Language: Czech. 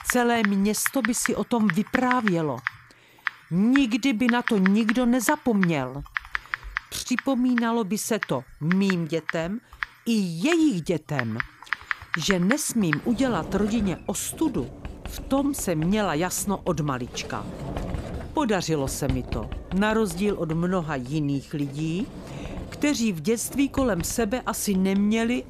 Celé město by si o tom vyprávělo. Nikdy by na to nikdo nezapomněl. Připomínalo by se to mým dětem i jejich dětem, že nesmím udělat rodině ostudu, v tom se měla jasno od malička. Podařilo se mi to. Na rozdíl od mnoha jiných lidí, kteří v dětství kolem sebe asi neměli